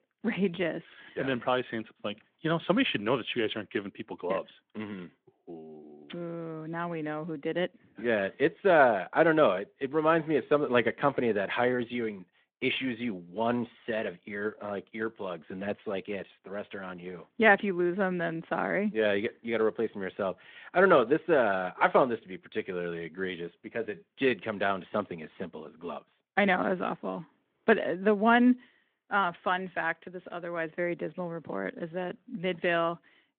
yeah. and then probably saying something like you know somebody should know that you guys aren't giving people gloves yeah. mm-hmm. Ooh. Ooh, now we know who did it yeah it's uh i don't know it, it reminds me of something like a company that hires you and Issues you one set of ear, uh, like earplugs, and that's like it. The rest are on you. Yeah. If you lose them, then sorry. Yeah. You got, you got to replace them yourself. I don't know. This, uh, I found this to be particularly egregious because it did come down to something as simple as gloves. I know. It was awful. But the one, uh, fun fact to this otherwise very dismal report is that Midvale